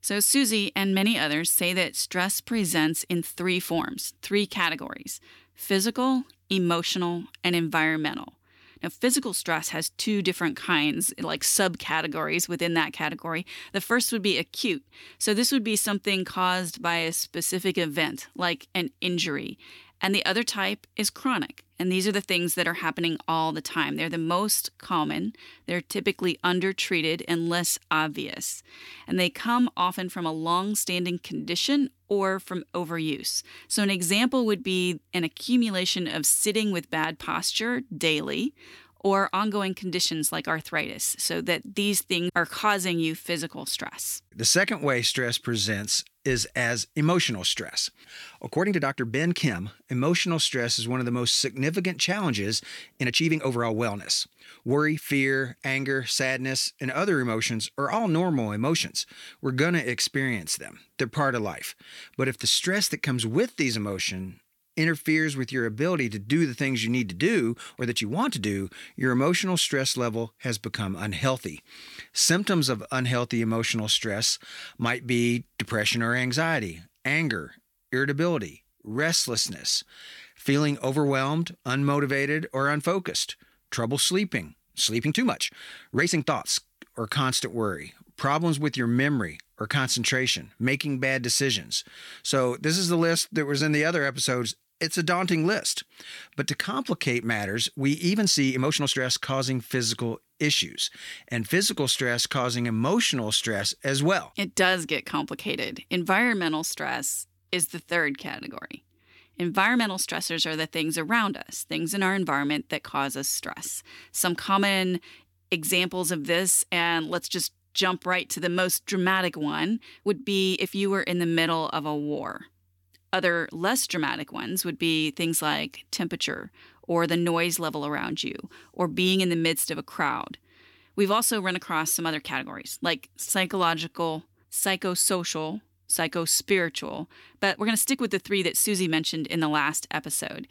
So, Susie and many others say that stress presents in three forms, three categories physical, Emotional and environmental. Now, physical stress has two different kinds, like subcategories within that category. The first would be acute. So, this would be something caused by a specific event, like an injury. And the other type is chronic. And these are the things that are happening all the time. They're the most common. They're typically under treated and less obvious. And they come often from a long standing condition. Or from overuse. So, an example would be an accumulation of sitting with bad posture daily or ongoing conditions like arthritis, so that these things are causing you physical stress. The second way stress presents is as emotional stress. According to Dr. Ben Kim, emotional stress is one of the most significant challenges in achieving overall wellness. Worry, fear, anger, sadness, and other emotions are all normal emotions. We're going to experience them. They're part of life. But if the stress that comes with these emotions interferes with your ability to do the things you need to do or that you want to do, your emotional stress level has become unhealthy. Symptoms of unhealthy emotional stress might be depression or anxiety, anger, irritability, restlessness, feeling overwhelmed, unmotivated, or unfocused. Trouble sleeping, sleeping too much, racing thoughts or constant worry, problems with your memory or concentration, making bad decisions. So, this is the list that was in the other episodes. It's a daunting list. But to complicate matters, we even see emotional stress causing physical issues and physical stress causing emotional stress as well. It does get complicated. Environmental stress is the third category. Environmental stressors are the things around us, things in our environment that cause us stress. Some common examples of this, and let's just jump right to the most dramatic one, would be if you were in the middle of a war. Other less dramatic ones would be things like temperature or the noise level around you or being in the midst of a crowd. We've also run across some other categories like psychological, psychosocial. Psycho spiritual, but we're going to stick with the three that Susie mentioned in the last episode.